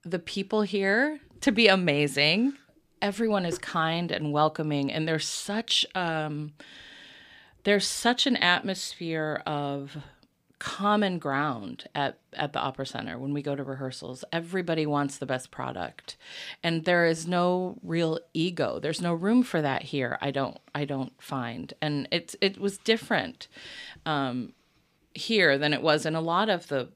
the people here to be amazing Everyone is kind and welcoming, and there's such um there's such an atmosphere of common ground at at the opera center when we go to rehearsals. everybody wants the best product, and there is no real ego there's no room for that here i don't I don't find and it's it was different um here than it was in a lot of the